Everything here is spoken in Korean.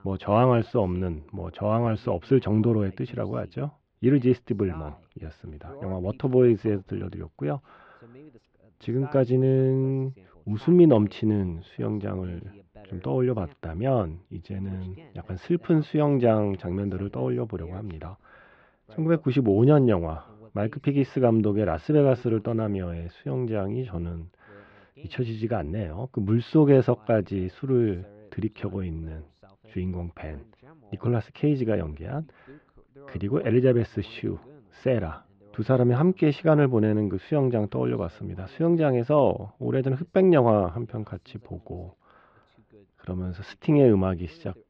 저항할 수 없는, 뭐 저항할 수 없을 정도로의 뜻이라고 하죠. 이르지스티블먼이었습니다. 영화 워터보이즈에서 들려드렸고요. 지금까지는 웃음이 넘치는 수영장을 좀 떠올려봤다면 이제는 약간 슬픈 수영장 장면들을 떠올려보려고 합니다. 1995년 영화 마이크 피기스 감독의 라스베가스를 떠나며의 수영장이 저는 잊혀지지가 않네요. 그물 속에서까지 술을 들이켜고 있는 주인공 벤 니콜라스 케이지가 연기한 그리고 엘리자베스 슈, 세라 두 사람이 함께 시간을 보내는 그 수영장 떠올려봤습니다. 수영장에서 오래된 흑백영화 한편 같이 보고 그러면서 스팅의 음악이